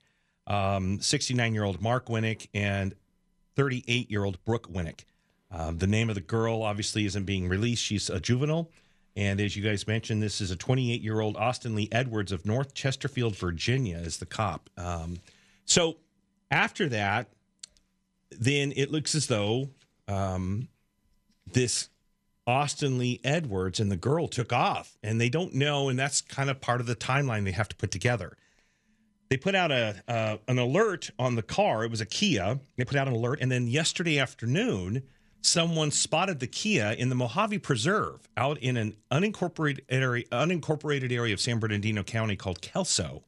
69-year-old Mark Winnick, and 38-year-old Brooke Winnick. Um, the name of the girl obviously isn't being released. She's a juvenile. And as you guys mentioned, this is a 28-year-old Austin Lee Edwards of North Chesterfield, Virginia, is the cop. Um, so after that then it looks as though um, this austin lee edwards and the girl took off and they don't know and that's kind of part of the timeline they have to put together they put out a, uh, an alert on the car it was a kia and they put out an alert and then yesterday afternoon someone spotted the kia in the mojave preserve out in an unincorporated area, unincorporated area of san bernardino county called kelso